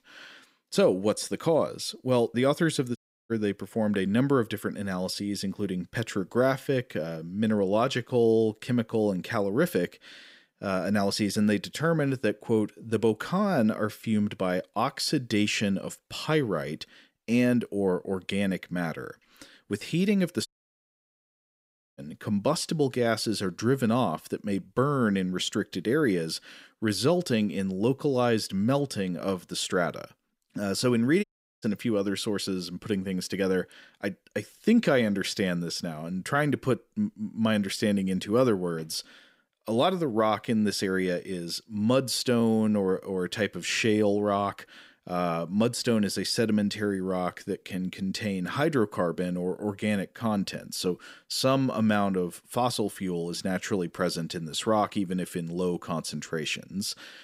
So what's the cause? Well, the authors of this paper, they performed a number of different analyses, including petrographic, uh, mineralogical, chemical and calorific uh, analyses. and they determined that, quote, "the Bocan are fumed by oxidation of pyrite and or organic matter with heating of the oxidation combustible gases are driven off that may burn in restricted areas resulting in localized melting of the strata. Uh, so in reading and a few other sources and putting things together i, I think i understand this now and trying to put my understanding into other words a lot of the rock in this area is mudstone or or a type of shale rock. Uh, mudstone is a sedimentary rock that can contain hydrocarbon or organic content so some amount of fossil fuel is naturally present in this rock even if in low concentrations